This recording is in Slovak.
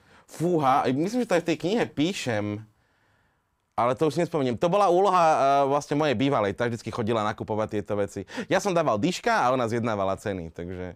Fúha, myslím, že to aj v tej knihe píšem, ale to už si To bola úloha uh, vlastne mojej bývalej, tak vždy chodila nakupovať tieto veci. Ja som dával diška a ona zjednávala ceny, takže